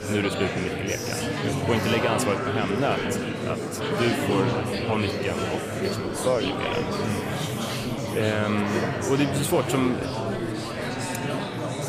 nu är det slut med nyckelleken. Just och inte lägga ansvaret på henne att, att du får ha nyckeln och liksom uppföra dig med den. Mm. Ehm, och det är så svårt. som